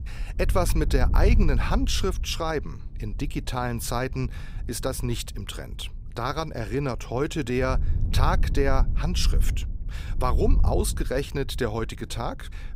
Etwas mit der eigenen Handschrift Schreiben in digitalen Zeiten ist das nicht im Trend. Daran erinnert heute der Tag der Handschrift. Warum ausgerechnet der heutige Tag?